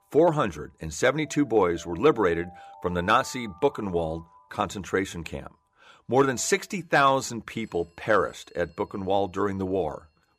472 boys were liberated from the Nazi Buchenwald concentration camp. More than 60,000 people perished at Buchenwald during the war.